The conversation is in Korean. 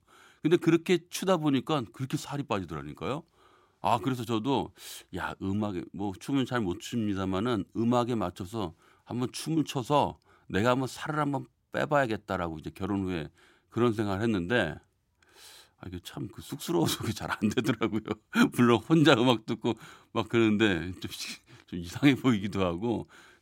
근데 그렇게 추다 보니까 그렇게 살이 빠지더라니까요. 아, 그래서 저도 야, 음악에 뭐 춤은 잘못 춥니다만은 음악에 맞춰서 한번 춤을 춰서 내가 한번 살을 한번 빼봐야겠다라고 이제 결혼 후에 그런 생각을 했는데 아, 이참그 쑥스러워서 그잘안 되더라고요. 물론 혼자 음악 듣고 막 그러는데 좀 이상해 보이기도 하고